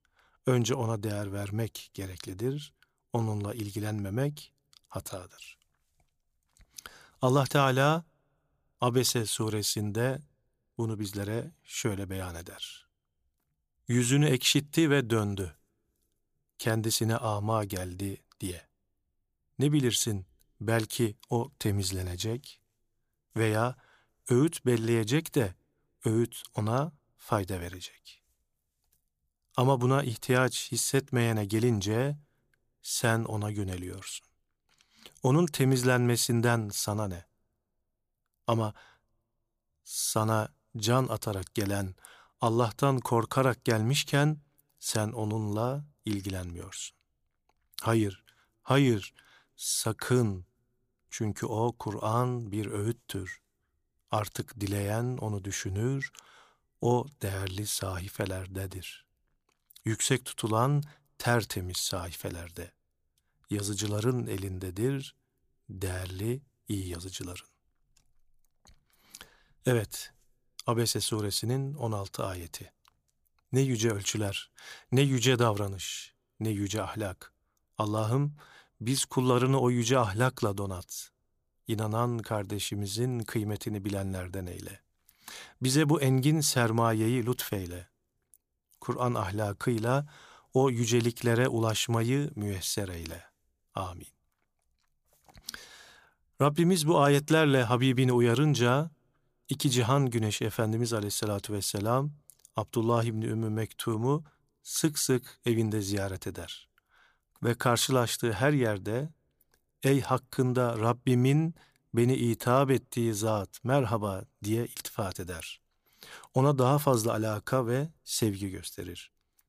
Önce ona değer vermek gereklidir. Onunla ilgilenmemek hatadır. Allah Teala Abese suresinde bunu bizlere şöyle beyan eder. Yüzünü ekşitti ve döndü. Kendisine ama geldi diye. Ne bilirsin belki o temizlenecek veya öğüt belleyecek de öğüt ona fayda verecek. Ama buna ihtiyaç hissetmeyene gelince sen ona yöneliyorsun. Onun temizlenmesinden sana ne? Ama sana can atarak gelen, Allah'tan korkarak gelmişken sen onunla ilgilenmiyorsun. Hayır, hayır, sakın çünkü o Kur'an bir öğüttür. Artık dileyen onu düşünür. O değerli sahifelerdedir. Yüksek tutulan tertemiz sahifelerde. Yazıcıların elindedir değerli iyi yazıcıların. Evet. Abese suresinin 16 ayeti. Ne yüce ölçüler, ne yüce davranış, ne yüce ahlak. Allah'ım biz kullarını o yüce ahlakla donat. İnanan kardeşimizin kıymetini bilenlerden eyle. Bize bu engin sermayeyi lütfeyle. Kur'an ahlakıyla o yüceliklere ulaşmayı müyesser Amin. Rabbimiz bu ayetlerle Habibini uyarınca, iki Cihan Güneş Efendimiz Aleyhisselatü Vesselam, Abdullah İbni Ümmü Mektum'u sık sık evinde ziyaret eder ve karşılaştığı her yerde ey hakkında Rabbimin beni itab ettiği zat merhaba diye iltifat eder. Ona daha fazla alaka ve sevgi gösterir.